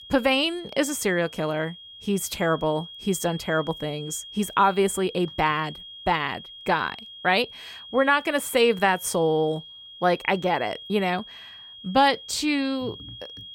Pavane is a serial killer. He's terrible. He's done terrible things. He's obviously a bad, bad guy. Right? We're not going to save that soul. Like I get it. You know but to